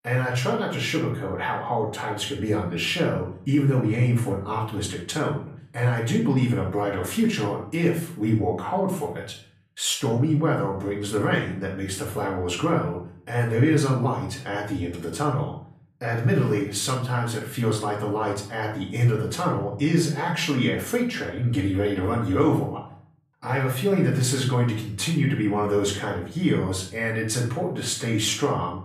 and I try not to sugarcoat how hard times can be on this show, even though we aim for an optimistic tone, and I do believe in a brighter future if we work hard for it. Stormy weather brings the rain that makes the flowers grow, and there is a light at the end of the tunnel. Admittedly, sometimes it feels like the light at the end of the tunnel is actually a freight train getting ready to run you over. I have a feeling that this is going to continue to be one of those kind of years, and it's important to stay strong,